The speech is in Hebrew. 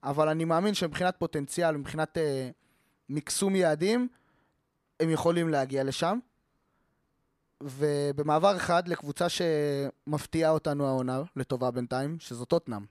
אבל אני מאמין שמבחינת פוטנציאל, מבחינת אה, מקסום יעדים, הם יכולים להגיע לשם. ובמעבר אחד לקבוצה שמפתיעה אותנו העונה, לטובה בינתיים, שזאת טוטנאם,